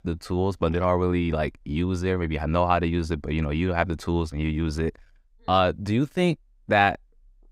the tools but they don't really like use it maybe i know how to use it but you know you have the tools and you use it Uh. do you think that